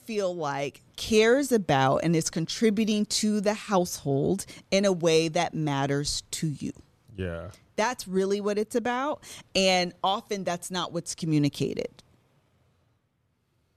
feel like cares about and is contributing to the household in a way that matters to you. Yeah. That's really what it's about. And often that's not what's communicated.